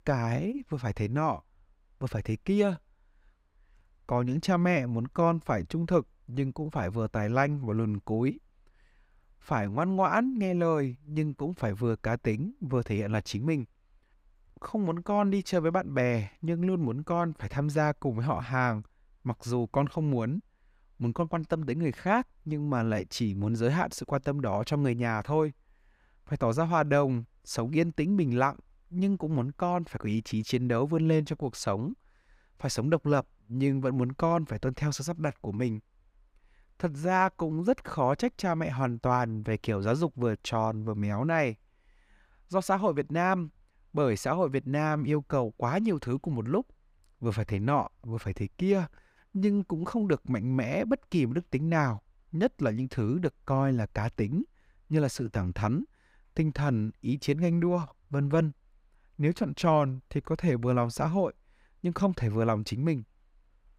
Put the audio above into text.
cái, vừa phải thấy nọ, vừa phải thấy kia. Có những cha mẹ muốn con phải trung thực nhưng cũng phải vừa tài lanh và lùn cúi. Phải ngoan ngoãn, nghe lời nhưng cũng phải vừa cá tính, vừa thể hiện là chính mình. Không muốn con đi chơi với bạn bè nhưng luôn muốn con phải tham gia cùng với họ hàng mặc dù con không muốn. Muốn con quan tâm đến người khác nhưng mà lại chỉ muốn giới hạn sự quan tâm đó cho người nhà thôi. Phải tỏ ra hòa đồng Sống yên tĩnh bình lặng Nhưng cũng muốn con phải có ý chí chiến đấu vươn lên cho cuộc sống Phải sống độc lập Nhưng vẫn muốn con phải tuân theo sự sắp đặt của mình Thật ra cũng rất khó trách cha mẹ hoàn toàn Về kiểu giáo dục vừa tròn vừa méo này Do xã hội Việt Nam Bởi xã hội Việt Nam yêu cầu quá nhiều thứ cùng một lúc Vừa phải thế nọ vừa phải thế kia Nhưng cũng không được mạnh mẽ bất kỳ một đức tính nào Nhất là những thứ được coi là cá tính Như là sự thẳng thắn tinh thần, ý chiến ganh đua, vân vân. Nếu chọn tròn thì có thể vừa lòng xã hội, nhưng không thể vừa lòng chính mình.